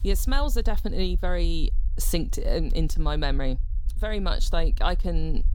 Yeah, smells are definitely very synced in, into my memory. Very much like I can